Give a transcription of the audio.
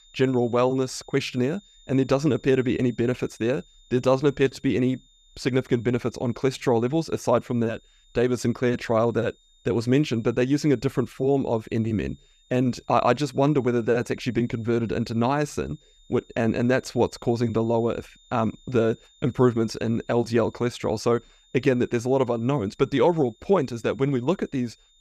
general wellness questionnaire, and there doesn't appear to be any benefits there. There doesn't appear to be any significant benefits on cholesterol levels aside from that Davis and Claire trial that that was mentioned. But they're using a different form of ndmen and I, I just wonder whether that's actually been converted into niacin, and and that's what's causing the lower um the improvements in LDL cholesterol. So. Again, that there's a lot of unknowns, but the overall point is that when we look at these